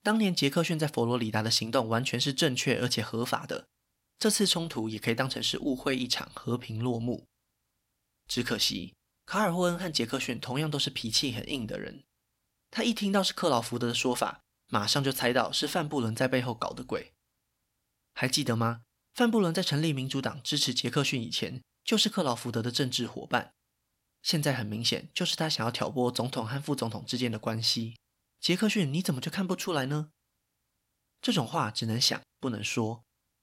当年杰克逊在佛罗里达的行动完全是正确而且合法的，这次冲突也可以当成是误会一场，和平落幕。只可惜卡尔霍恩和杰克逊同样都是脾气很硬的人，他一听到是克劳福德的说法，马上就猜到是范布伦在背后搞的鬼。还记得吗？范布伦在成立民主党支持杰克逊以前，就是克劳福德的政治伙伴。现在很明显，就是他想要挑拨总统和副总统之间的关系。杰克逊，你怎么就看不出来呢？这种话只能想不能说